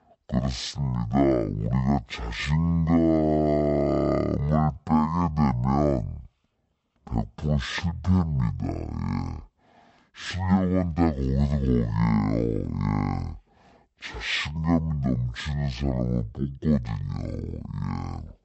그렇습니다. 우리가 자신감을 빼게 되면 100% 실패입니다. 예, 실력은 다 거기서 거기에요. 예, 자신감이 넘치는 사람을 뽑거든요. 예,